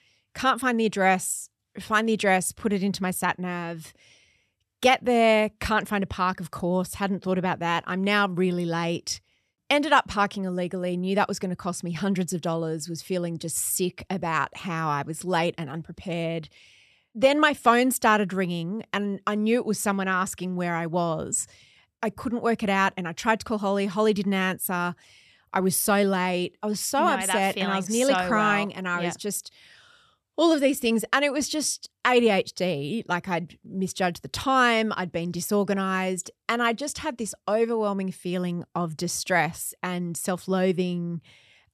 can't find the address find the address put it into my sat nav Get there, can't find a park, of course, hadn't thought about that. I'm now really late. Ended up parking illegally, knew that was going to cost me hundreds of dollars, was feeling just sick about how I was late and unprepared. Then my phone started ringing and I knew it was someone asking where I was. I couldn't work it out and I tried to call Holly. Holly didn't answer. I was so late. I was so you know, upset and I was nearly so crying well. and I yeah. was just. All of these things, and it was just ADHD, like I'd misjudged the time, I'd been disorganized, and I just had this overwhelming feeling of distress and self-loathing